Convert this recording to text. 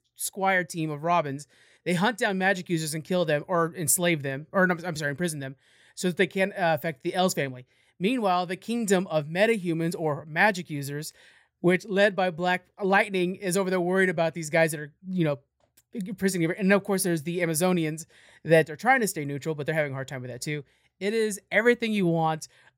squire team of robins, they hunt down magic users and kill them, or enslave them, or I'm sorry, imprison them, so that they can't uh, affect the elves family. Meanwhile, the kingdom of metahumans or magic users, which led by Black Lightning, is over there worried about these guys that are you know imprisoning. And of course, there's the Amazonians that are trying to stay neutral, but they're having a hard time with that too. It is everything you want.